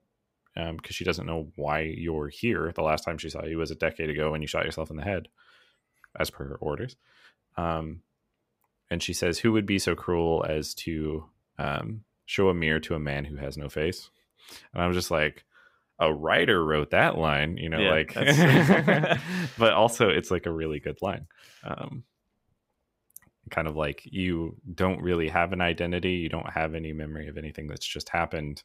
because um, she doesn't know why you're here. The last time she saw you was a decade ago when you shot yourself in the head, as per her orders, um, and she says, "Who would be so cruel as to?" Um, show a mirror to a man who has no face and i'm just like a writer wrote that line you know yeah, like but also it's like a really good line um, kind of like you don't really have an identity you don't have any memory of anything that's just happened